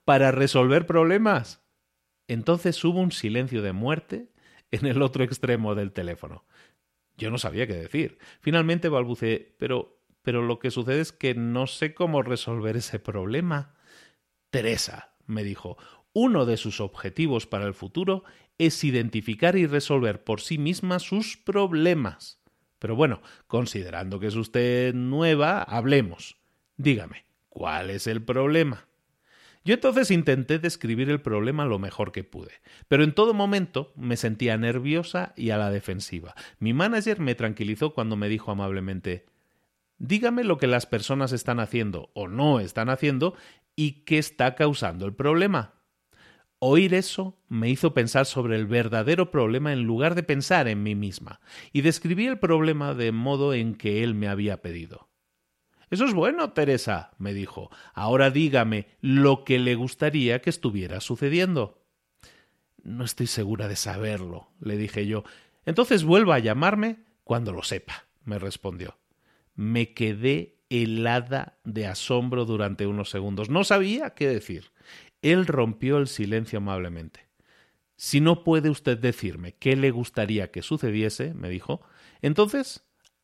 para resolver problemas. Entonces hubo un silencio de muerte en el otro extremo del teléfono. Yo no sabía qué decir. Finalmente balbucé, pero pero lo que sucede es que no sé cómo resolver ese problema. Teresa me dijo, uno de sus objetivos para el futuro es identificar y resolver por sí misma sus problemas. Pero bueno, considerando que es usted nueva, hablemos. Dígame, ¿cuál es el problema? Yo entonces intenté describir el problema lo mejor que pude, pero en todo momento me sentía nerviosa y a la defensiva. Mi manager me tranquilizó cuando me dijo amablemente Dígame lo que las personas están haciendo o no están haciendo y qué está causando el problema. Oír eso me hizo pensar sobre el verdadero problema en lugar de pensar en mí misma, y describí el problema de modo en que él me había pedido. Eso es bueno, Teresa, me dijo. Ahora dígame lo que le gustaría que estuviera sucediendo. No estoy segura de saberlo, le dije yo. Entonces vuelva a llamarme cuando lo sepa, me respondió me quedé helada de asombro durante unos segundos. No sabía qué decir. Él rompió el silencio amablemente. Si no puede usted decirme qué le gustaría que sucediese, me dijo, entonces